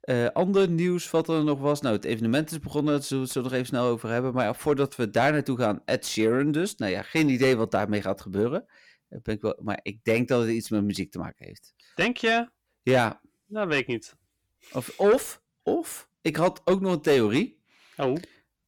Uh, Ander nieuws wat er nog was. Nou, het evenement is begonnen, daar zullen we het zo nog even snel over hebben. Maar voordat we daar naartoe gaan, Ed Sheeran dus. Nou ja, geen idee wat daarmee gaat gebeuren. Ben ik wel, maar ik denk dat het iets met muziek te maken heeft. Denk je? Ja. Nou, weet ik niet. Of? of... Of ik had ook nog een theorie. Oh. Uh,